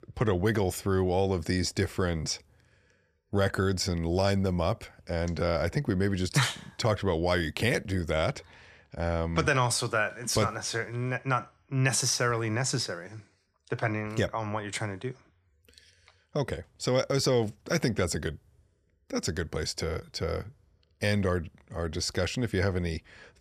put a wiggle through all of these different records and line them up, and uh, I think we maybe just talked about why you can't do that. Um, but then also that it's but, not necessarily ne- not necessarily necessary, depending yeah. on what you're trying to do. Okay, so uh, so I think that's a good that's a good place to to end our, our discussion if you have any